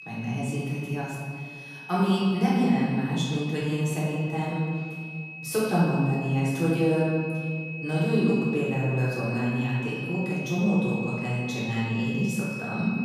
megnehezítheti azt. Ami nem jelent más, mint hogy én szerintem Szoktam mondani ezt, hogy nagyon jók például az online játékok, egy csomó dolgot lehet csinálni, én is szoktam,